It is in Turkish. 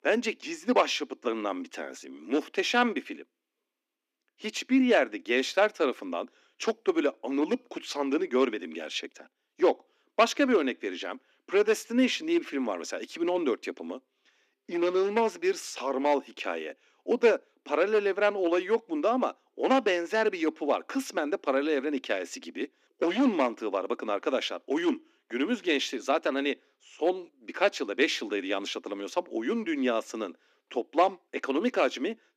bence gizli başyapıtlarından bir tanesi. Muhteşem bir film. Hiçbir yerde gençler tarafından çok da böyle anılıp kutsandığını görmedim gerçekten. Yok. Başka bir örnek vereceğim. Predestination diye bir film var mesela. 2014 yapımı. İnanılmaz bir sarmal hikaye. O da paralel evren olayı yok bunda ama ona benzer bir yapı var. Kısmen de paralel evren hikayesi gibi. Oyun mantığı var bakın arkadaşlar. Oyun. Günümüz gençliği zaten hani son birkaç yılda, beş yıldaydı yanlış hatırlamıyorsam. Oyun dünyasının toplam ekonomik hacmi